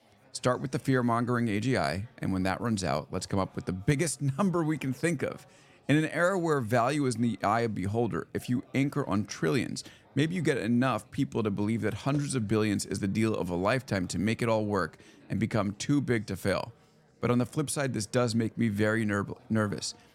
Start with the fear-mongering AGI, and when that runs out, let's come up with the biggest number we can think of. In an era where value is in the eye of the beholder, if you anchor on trillions, maybe you get enough people to believe that hundreds of billions is the deal of a lifetime to make it all work and become too big to fail. But on the flip side, this does make me very ner- nervous.